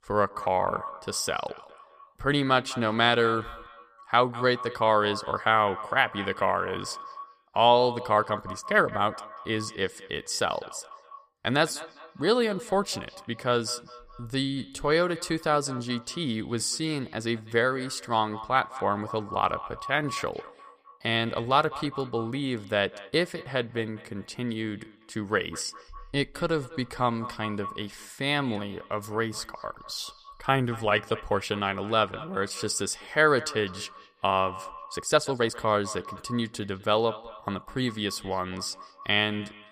for a car to sell. Pretty much, no matter how great the car is or how crappy the car is, all the car companies care about is if it sells. And that's really unfortunate because the Toyota 2000 GT was seen as a very strong platform with a lot of potential. And a lot of people believe that if it had been continued to race, it could have become kind of a family of race cars, kind of like the Porsche 911, where it's just this heritage of. Successful race cars that continued to develop on the previous ones, and